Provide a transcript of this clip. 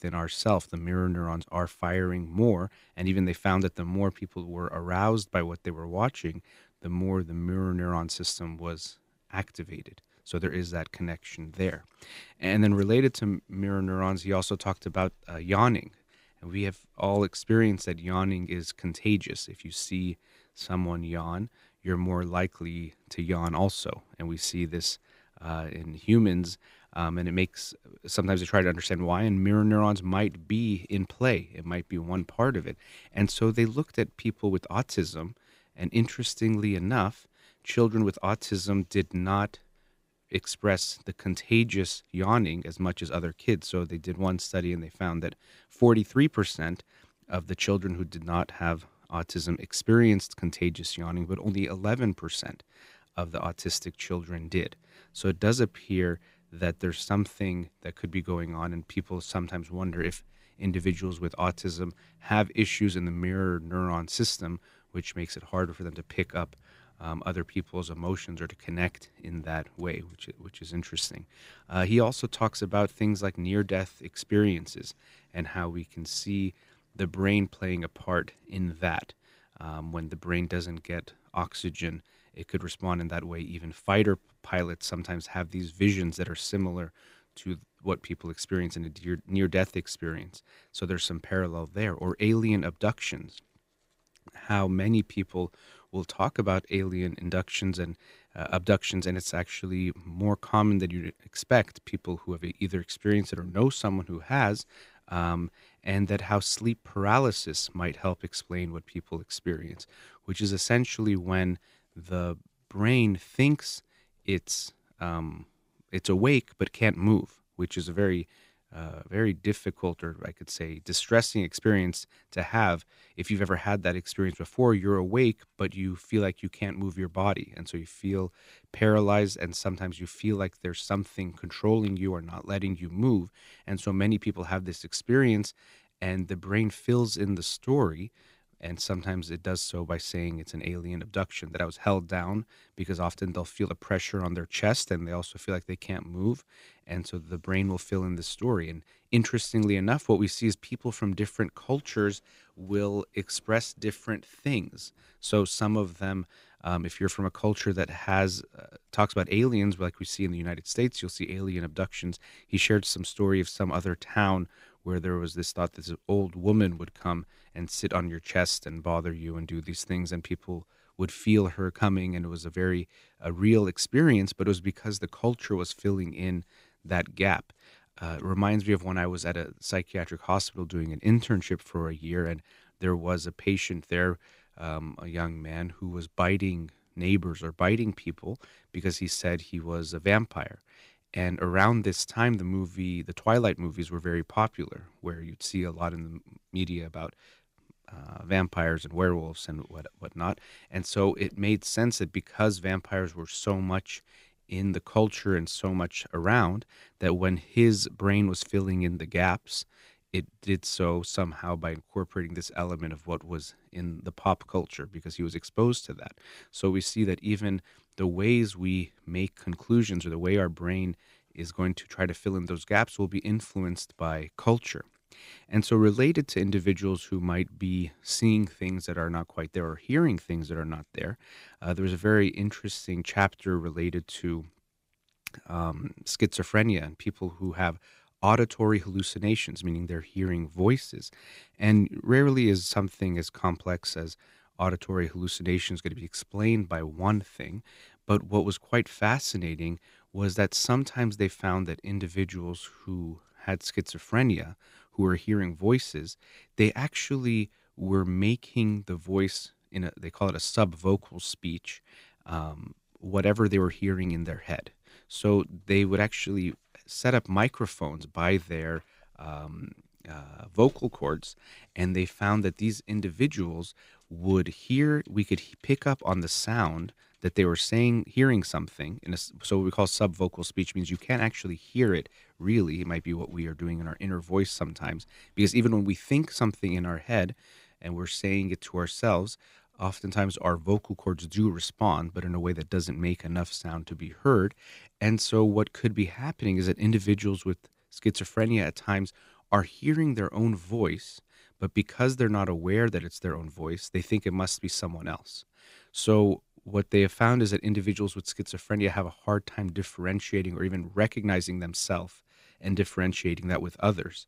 ourself. The mirror neurons are firing more. And even they found that the more people were aroused by what they were watching, the more the mirror neuron system was activated so there is that connection there and then related to mirror neurons he also talked about uh, yawning and we have all experienced that yawning is contagious if you see someone yawn you're more likely to yawn also and we see this uh, in humans um, and it makes sometimes they try to understand why and mirror neurons might be in play it might be one part of it and so they looked at people with autism and interestingly enough children with autism did not Express the contagious yawning as much as other kids. So, they did one study and they found that 43% of the children who did not have autism experienced contagious yawning, but only 11% of the autistic children did. So, it does appear that there's something that could be going on, and people sometimes wonder if individuals with autism have issues in the mirror neuron system, which makes it harder for them to pick up. Um, other people's emotions, or to connect in that way, which which is interesting. Uh, he also talks about things like near-death experiences and how we can see the brain playing a part in that. Um, when the brain doesn't get oxygen, it could respond in that way. Even fighter pilots sometimes have these visions that are similar to what people experience in a dear, near-death experience. So there's some parallel there. Or alien abductions. How many people? We'll talk about alien inductions and uh, abductions, and it's actually more common than you'd expect. People who have either experienced it or know someone who has, um, and that how sleep paralysis might help explain what people experience, which is essentially when the brain thinks it's um, it's awake but can't move, which is a very uh, very difficult, or I could say, distressing experience to have. If you've ever had that experience before, you're awake, but you feel like you can't move your body. And so you feel paralyzed, and sometimes you feel like there's something controlling you or not letting you move. And so many people have this experience, and the brain fills in the story and sometimes it does so by saying it's an alien abduction that i was held down because often they'll feel a the pressure on their chest and they also feel like they can't move and so the brain will fill in the story and interestingly enough what we see is people from different cultures will express different things so some of them um, if you're from a culture that has uh, talks about aliens like we see in the united states you'll see alien abductions he shared some story of some other town where there was this thought that this old woman would come and sit on your chest and bother you and do these things, and people would feel her coming. And it was a very a real experience, but it was because the culture was filling in that gap. Uh, it reminds me of when I was at a psychiatric hospital doing an internship for a year, and there was a patient there, um, a young man, who was biting neighbors or biting people because he said he was a vampire. And around this time, the movie, the Twilight movies, were very popular. Where you'd see a lot in the media about uh, vampires and werewolves and what whatnot. And so it made sense that because vampires were so much in the culture and so much around, that when his brain was filling in the gaps, it did so somehow by incorporating this element of what was in the pop culture because he was exposed to that. So we see that even. The ways we make conclusions or the way our brain is going to try to fill in those gaps will be influenced by culture. And so, related to individuals who might be seeing things that are not quite there or hearing things that are not there, uh, there was a very interesting chapter related to um, schizophrenia and people who have auditory hallucinations, meaning they're hearing voices. And rarely is something as complex as. Auditory hallucinations are going to be explained by one thing, but what was quite fascinating was that sometimes they found that individuals who had schizophrenia, who were hearing voices, they actually were making the voice in a they call it a subvocal speech, um, whatever they were hearing in their head. So they would actually set up microphones by their um, uh, vocal cords, and they found that these individuals would hear we could pick up on the sound that they were saying hearing something and so what we call subvocal speech means you can't actually hear it really it might be what we are doing in our inner voice sometimes because even when we think something in our head and we're saying it to ourselves oftentimes our vocal cords do respond but in a way that doesn't make enough sound to be heard and so what could be happening is that individuals with schizophrenia at times are hearing their own voice but because they're not aware that it's their own voice, they think it must be someone else. So, what they have found is that individuals with schizophrenia have a hard time differentiating or even recognizing themselves and differentiating that with others.